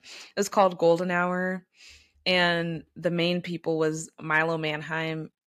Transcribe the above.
It was called Golden Hour. And the main people was Milo manheim